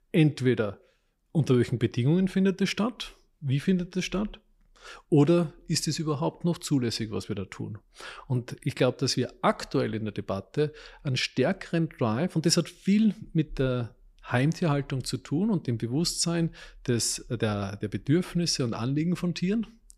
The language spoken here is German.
entweder unter welchen Bedingungen findet das statt, wie findet das statt, oder ist es überhaupt noch zulässig, was wir da tun. Und ich glaube, dass wir aktuell in der Debatte einen stärkeren Drive, und das hat viel mit der Heimtierhaltung zu tun und dem Bewusstsein des, der, der Bedürfnisse und Anliegen von Tieren